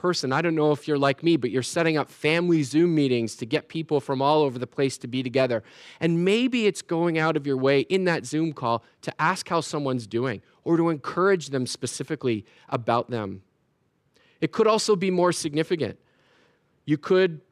I don't know if you're like me, but you're setting up family Zoom meetings to get people from all over the place to be together. And maybe it's going out of your way in that Zoom call to ask how someone's doing or to encourage them specifically about them. It could also be more significant. You could